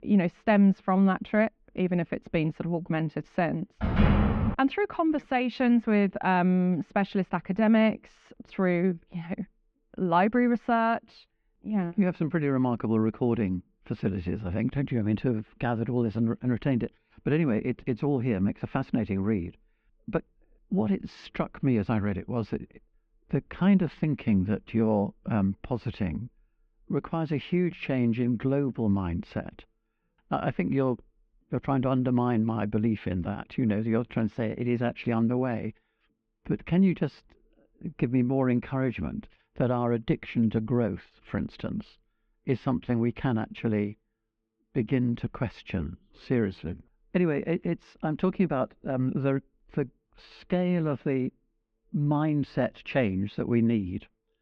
you know, stems from that trip, even if it's been sort of augmented since. And through conversations with um, specialist academics, through, you know, library research. Yeah. You have some pretty remarkable recording. Facilities, I think, don't you? I mean, to have gathered all this and retained it. But anyway, it, it's all here. It makes a fascinating read. But what it struck me as I read it was that the kind of thinking that you're um, positing requires a huge change in global mindset. I think you're you're trying to undermine my belief in that. You know, that you're trying to say it is actually underway. But can you just give me more encouragement that our addiction to growth, for instance? is something we can actually begin to question seriously. anyway, it's, i'm talking about um, the, the scale of the mindset change that we need,